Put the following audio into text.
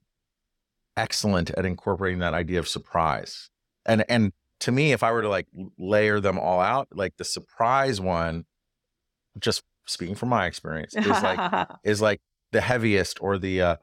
excellent at incorporating that idea of surprise. And and to me, if I were to like layer them all out, like the surprise one, just speaking from my experience, is like is like the heaviest or the